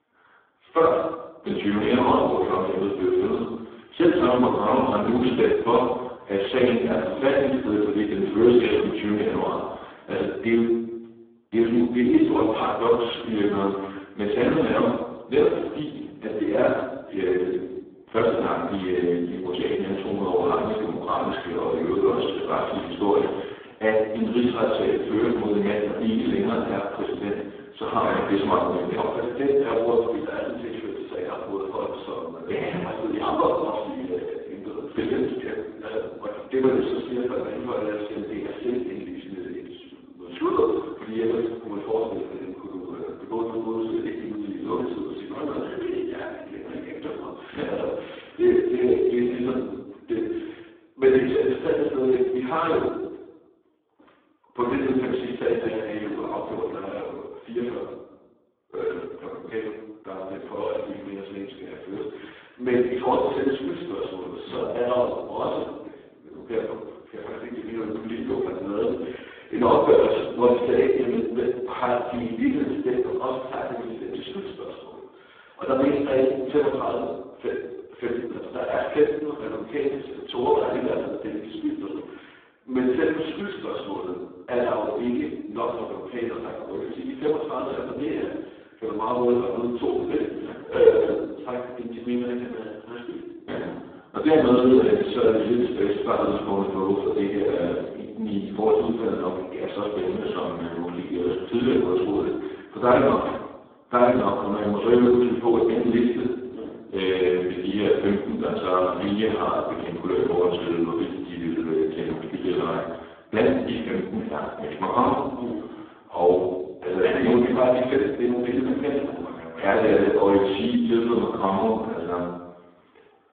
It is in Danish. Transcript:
før den 20. januar, mm. hvor Trumps embedspøde sluttede. Selv sammen med McConnell har nu stemt for, at sagen er forfatningstridig, fordi den føres efter den 20. januar. Altså, det er jo det er, jo sådan, det er jo et stort paradoks i virkeligheden. Mm. Men sandheden er jo netop fordi, at det er... Øh, første gang i, øh, i USA's mere end 200 år lange demokratiske og i øvrigt også øh, retslige historie, at en rigsretssag føres mod en mand, der ikke længere er præsident, så har man ja, det som argument, og, ikke? Og præsident er ordet, fordi der er sådan set født sager mod folk, som øh, ja, ja. har siddet i andre offentlige øh, embeder. Bestemt. Det, altså, og det, det, man jo så siger fra den anden fløj, det er at sige, at det er selvindlysende et sludder, fordi ellers kunne man forestille sig, at, jamen kunne du begå en forbrydelse et minut i lukketid og sige, nej, men jeg ikke længere, I kan ikke dømme mig. Ja. Altså, det, det, det er sådan ligesom det, men det er så interessant et vi har jo på den måde kan man sige, at sagen er, er jo afgjort der er jo 44 øh, republikaner der har stemt for at de ikke mener, at sagen skal føres men i forhold til selve skyldspørgsmålet så mm. er der jo også nu kan jeg, kan jeg faktisk ikke lige mene, at det var Politico, der havde lavet den en opgørelse, hvor de sagde jamen, har de i virkeligheden også sagt, hvad de vil stemme til skyldspørgsmålet og der er enten 35 15, altså der er 15 republikanske senatorer, der ikke ja. har taget stilling til skyldspørgsmålet. Men selv på skyldspørgsmålet er der jo ikke nok republikanere, der kan rykke. Fordi de 35 af dem, og det er, kan man meget hurtigt regne ud, to for lidt, ja. øh, sagt, de, de mener ikke, at han er, han er skyldig. Ja, ja, og dermed så er det jo lidt tilbage til startudgangspunktet, for hvorfor det her i forhold til udfaldet nok ikke er så spændende, som man måske ellers tidligere kunne have troet det. For der er ikke nok... Der er ikke nok, og man må så i huske på, at den liste mm. øh, med de her 15, der så ikke har bekendt kulør i forhold til, hvorvidt de vil øh, kende ham skyldig eller ej, blandt de 15 er Mitch McConnell. Mm. Og, altså, er igen, det, er nogle, det er faktisk de 15, det er nogle rimelig markante nogle mange af dem. Ja, det er det, og jeg vil sige, i tilfældet, McConnell, altså...